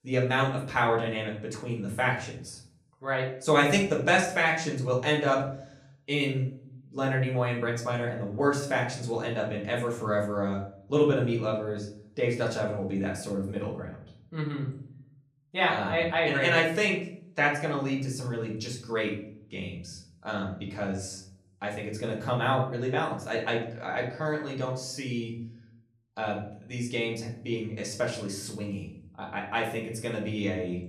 the amount of power dynamic between the factions. Right. So I think the best factions will end up in Leonard Nimoy and Brent Spider, and the worst factions will end up in Ever Forever, a uh, little bit of Meat Lovers. Dave's Dutch Oven will be that sort of middle ground. Mm hmm. Yeah, um, I, I agree. And, and I think that's gonna lead to some really just great games. Um, because I think it's gonna come out really balanced. I I, I currently don't see uh, these games being especially swingy. I I think it's gonna be a